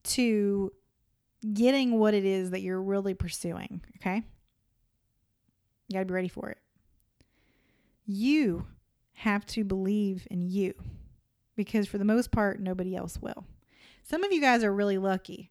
To getting what it is that you're really pursuing, okay? You gotta be ready for it. You have to believe in you because, for the most part, nobody else will. Some of you guys are really lucky